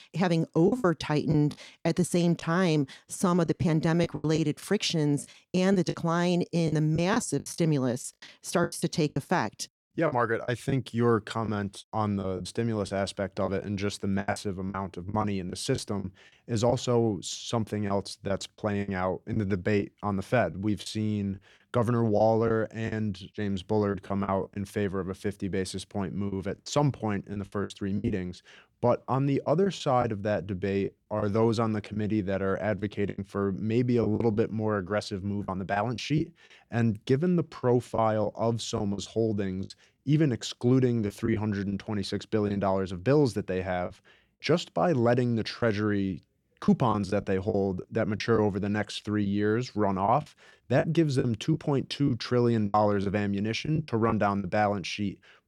having over tightened at the same time. Some some of the pandemic related frictions and the decline in the massive stimulus starts to take effect. Yeah, Margaret, I think your comment on the stimulus aspect of it and just the massive amount of money in the system is also something else that's playing out in the debate on the Fed. We've seen Governor Waller and James Bullard come out in favor of a 50 basis point move at some point in the first three meetings. But on the other side of that debate are those on the committee that are advocating for maybe a little bit more aggressive move on the balance sheet. And given the profile of Soma's holdings, even excluding the $326 billion of bills that they have, just by letting the Treasury Coupons that they hold that mature over the next three years run off, that gives them $2.2 trillion of ammunition to run down the balance sheet,